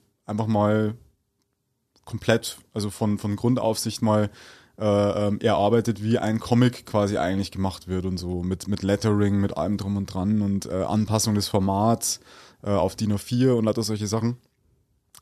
einfach mal komplett, also von, von Grundaufsicht mal äh, erarbeitet wie ein Comic quasi eigentlich gemacht wird und so mit, mit Lettering, mit allem drum und dran und äh, Anpassung des Formats auf Dino 4 und lauter halt solche Sachen.